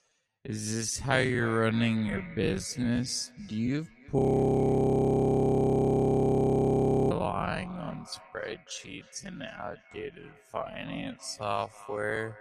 Is this how you're running your business? Do you have poor relying on spreadsheets and outdated finance software?